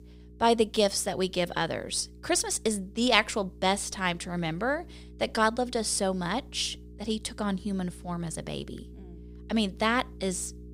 By the gifts that we give others. Christmas is the actual best time to remember that God loved us so much that he took on human form as a baby. Mm. I mean, that is